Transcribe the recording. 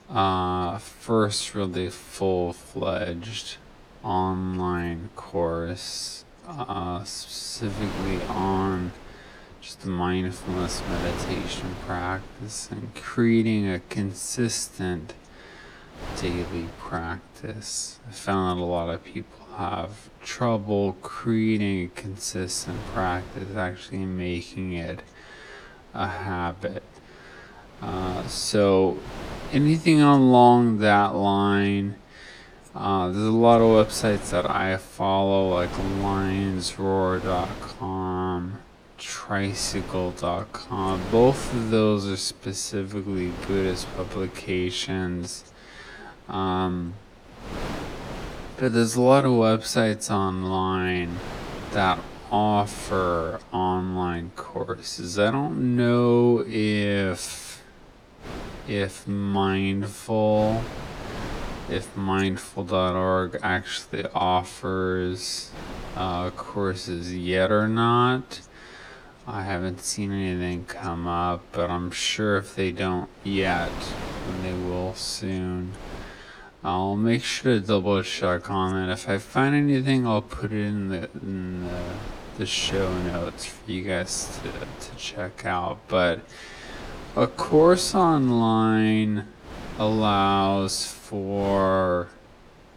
Uh, first, really full-fledged online course uh, specifically on just the mindfulness meditation practice and creating a consistent daily practice. I found that a lot of people have trouble creating a consistent practice, actually making it a habit. Uh, so, anything along that line. Uh, there's a lot of websites that I follow, like LionsRoar.com, Tricycle.com. Both of those are specifically Buddhist publications, um, but there's a lot of websites online. That offer online courses. I don't know if if mindful if mindful.org actually offers uh, courses yet or not. I haven't seen anything come up, but I'm sure if they don't yet, then they will soon. Uh, I'll make sure to double check on that. If I find anything, I'll put it in the, in the, the show notes for you guys to, to check out. But a course online allows for